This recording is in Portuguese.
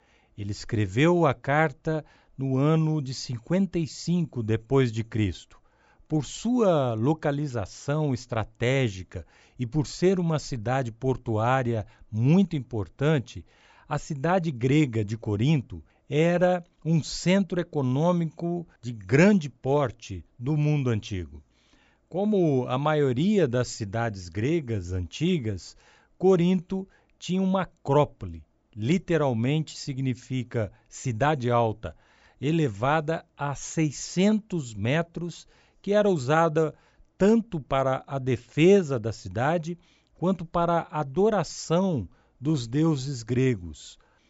Ele escreveu a carta no ano de 55 depois de Cristo. Por sua localização estratégica e por ser uma cidade portuária muito importante, a cidade grega de Corinto era um centro econômico de grande porte do mundo antigo. Como a maioria das cidades gregas antigas, Corinto tinha uma acrópole literalmente significa cidade alta elevada a 600 metros. Que era usada tanto para a defesa da cidade quanto para a adoração dos deuses gregos.